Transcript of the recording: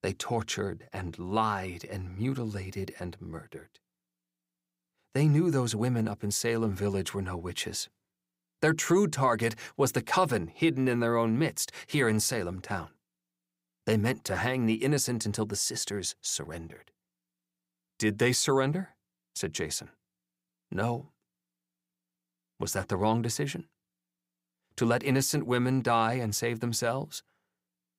They tortured and lied and mutilated and murdered. They knew those women up in Salem Village were no witches. Their true target was the coven hidden in their own midst here in Salem Town. They meant to hang the innocent until the sisters surrendered. Did they surrender? said Jason. No. Was that the wrong decision? To let innocent women die and save themselves?